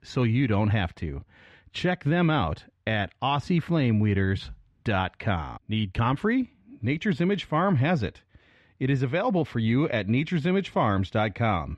so you don't have to. Check them out at AussieFlameWeeders.com. Need comfrey? Nature's Image Farm has it. It is available for you at Nature'sImageFarms.com.